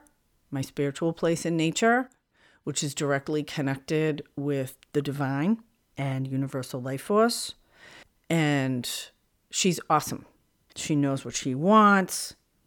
my spiritual place in nature, which is directly connected with the divine and universal life force. And she's awesome. She knows what she wants.